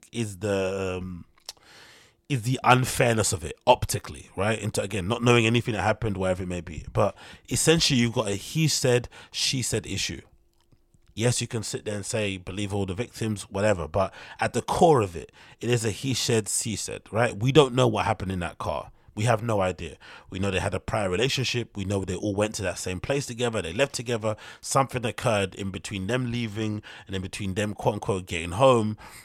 is the um, the unfairness of it, optically, right? Into again, not knowing anything that happened, wherever it may be. But essentially, you've got a he said, she said issue. Yes, you can sit there and say believe all the victims, whatever. But at the core of it, it is a he said, she said. Right? We don't know what happened in that car. We have no idea. We know they had a prior relationship. We know they all went to that same place together. They left together. Something occurred in between them leaving and in between them quote unquote getting home.